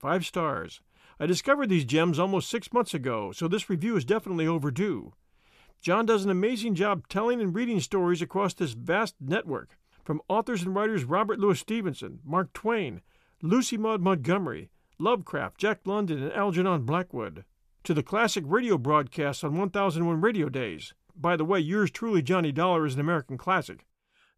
five stars. I discovered these gems almost six months ago, so this review is definitely overdue. John does an amazing job telling and reading stories across this vast network. From authors and writers Robert Louis Stevenson, Mark Twain, Lucy Maud Montgomery, Lovecraft, Jack London, and Algernon Blackwood, to the classic radio broadcasts on 1001 Radio Days. By the way, yours truly, Johnny Dollar, is an American classic.